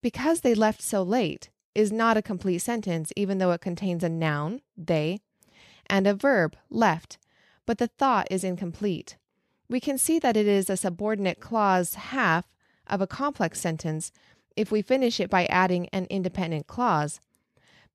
because they left so late is not a complete sentence, even though it contains a noun, they, and a verb, left, but the thought is incomplete. We can see that it is a subordinate clause half of a complex sentence if we finish it by adding an independent clause.